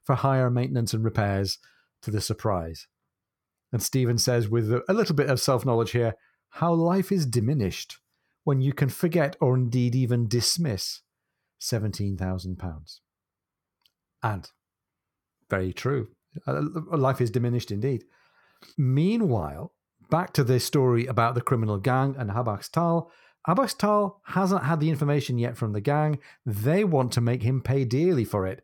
for hire, maintenance, and repairs to the surprise. And Stephen says, with a little bit of self knowledge here, how life is diminished when you can forget or indeed even dismiss £17,000. And very true. Life is diminished indeed. Meanwhile, back to this story about the criminal gang and Habakhtal. Tal hasn't had the information yet from the gang, they want to make him pay dearly for it.